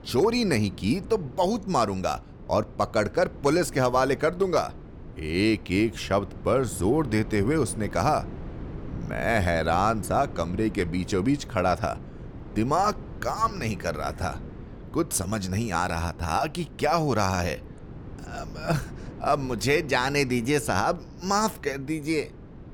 चोरी नहीं की तो बहुत मारूंगा और पकड़कर पुलिस के हवाले कर दूंगा एक एक शब्द पर जोर देते हुए उसने कहा मैं हैरान सा कमरे के बीचों बीच खड़ा था दिमाग काम नहीं कर रहा था कुछ समझ नहीं आ रहा था कि क्या हो रहा है अब, अब मुझे जाने दीजिए साहब माफ कर दीजिए